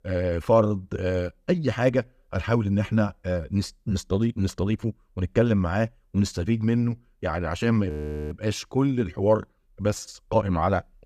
فرد اي حاجه هنحاول ان احنا نستضيف نستضيفه ونتكلم معاه ونستفيد منه يعني عشان ما يبقاش كل الحوار بس قائم على